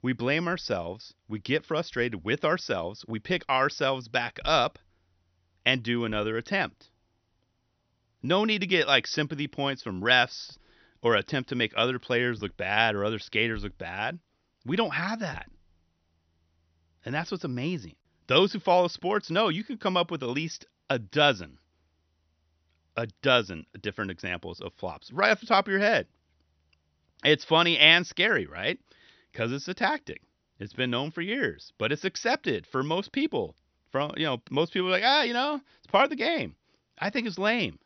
we blame ourselves, we get frustrated with ourselves, we pick ourselves back up and do another attempt. No need to get like sympathy points from refs or attempt to make other players look bad or other skaters look bad. We don't have that. And that's what's amazing. Those who follow sports know you can come up with at least a dozen, a dozen different examples of flops right off the top of your head. It's funny and scary, right? because it's a tactic it's been known for years but it's accepted for most people from you know most people are like ah you know it's part of the game i think it's lame